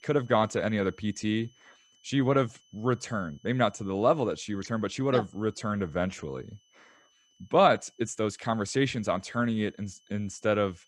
could have gone to any other PT, she would have returned, maybe not to the level that she returned, but she would yeah. have returned eventually. But it's those conversations on turning it in- instead of